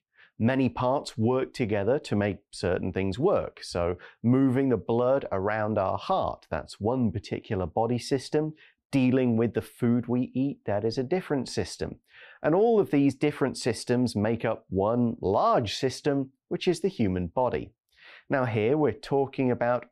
Many parts work together to make certain things work. So, moving the blood around our heart, that's one particular body system. Dealing with the food we eat, that is a different system. And all of these different systems make up one large system, which is the human body. Now, here we're talking about